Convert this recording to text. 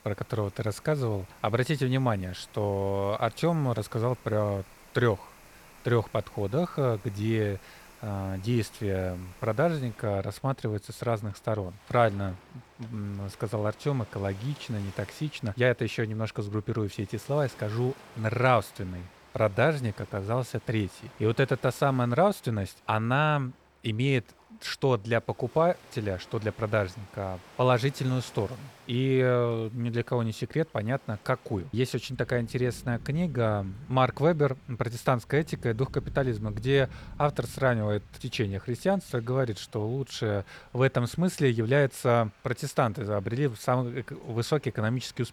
про которого ты рассказывал, обратите внимание, что Артем рассказал про трех, трех подходах, где а, действия продажника рассматриваются с разных сторон. Правильно сказал Артем, экологично, нетоксично. Я это еще немножко сгруппирую все эти слова и скажу нравственный продажник оказался третий. И вот эта та самая нравственность, она имеет что для покупателя, что для продажника положительную сторону. И ни для кого не секрет, понятно, какую. Есть очень такая интересная книга «Марк Вебер. Протестантская этика и дух капитализма», где автор сравнивает течение христианства и говорит, что лучше в этом смысле являются протестанты, обрели самый высокий экономический